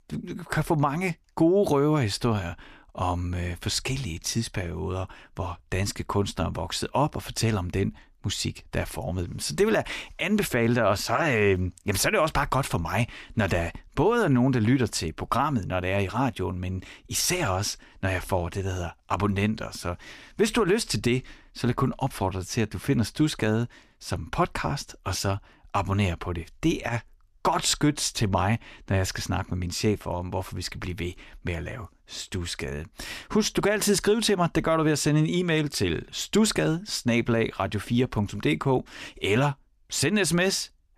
Du, du kan få mange gode røverhistorier om øh, forskellige tidsperioder, hvor danske kunstnere er vokset op og fortæller om den musik, der er formet dem. Så det vil jeg anbefale dig. Og så, øh, jamen, så er det også bare godt for mig, når der både er nogen, der lytter til programmet, når det er i radioen, men især også, når jeg får det, der hedder abonnenter. Så hvis du har lyst til det, så vil jeg kun opfordre dig til, at du finder Stusgade som podcast, og så abonnere på det. Det er godt skødt til mig, når jeg skal snakke med min chef om, hvorfor vi skal blive ved med at lave Stuskade. Husk, du kan altid skrive til mig. Det gør du ved at sende en e-mail til stuskade-radio4.dk eller send en sms